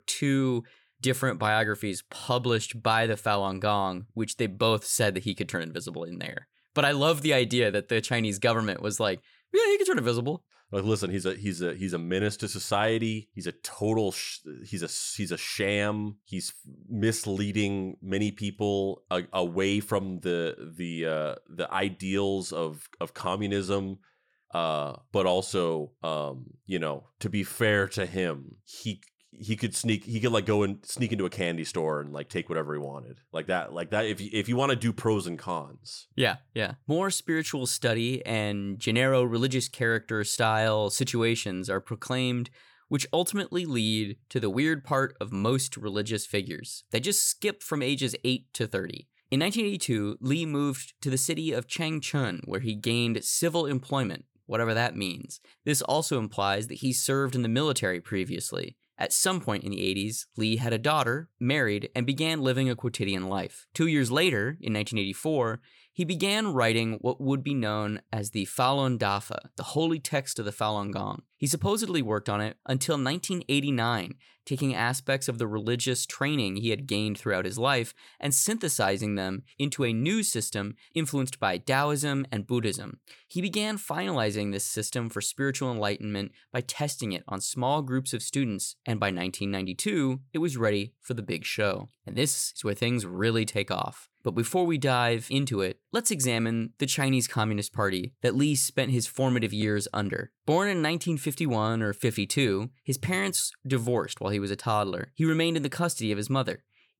two different biographies published by the Falun Gong, which they both said that he could turn invisible in there. But I love the idea that the Chinese government was like, "Yeah, he could turn invisible." listen he's a he's a he's a menace to society he's a total sh- he's a he's a sham he's misleading many people a- away from the the uh the ideals of of communism uh but also um you know to be fair to him he he could sneak he could like go and sneak into a candy store and like take whatever he wanted like that like that if you if you want to do pros and cons yeah yeah more spiritual study and genero religious character style situations are proclaimed which ultimately lead to the weird part of most religious figures they just skip from ages eight to thirty. in nineteen eighty two lee moved to the city of changchun where he gained civil employment whatever that means this also implies that he served in the military previously. At some point in the 80s, Lee had a daughter, married, and began living a quotidian life. Two years later, in 1984, he began writing what would be known as the Falun Dafa, the holy text of the Falun Gong. He supposedly worked on it until 1989, taking aspects of the religious training he had gained throughout his life and synthesizing them into a new system influenced by Taoism and Buddhism. He began finalizing this system for spiritual enlightenment by testing it on small groups of students, and by 1992, it was ready for the big show. And this is where things really take off. But before we dive into it, let's examine the Chinese Communist Party that Li spent his formative years under. Born in 1951 or 52, his parents divorced while he was a toddler. He remained in the custody of his mother